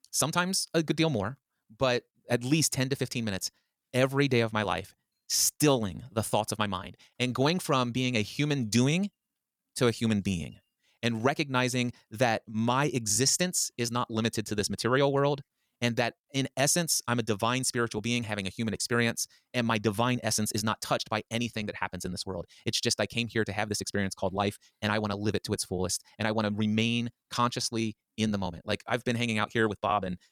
Sometimes a good deal more, but at least 10 to 15 minutes every day of my life. Stilling the thoughts of my mind and going from being a human doing to a human being, and recognizing that my existence is not limited to this material world, and that in essence, I'm a divine spiritual being having a human experience, and my divine essence is not touched by anything that happens in this world. It's just I came here to have this experience called life. And I want to live it to its fullest. And I want to remain consciously in the moment. Like I've been hanging out here with Bob and,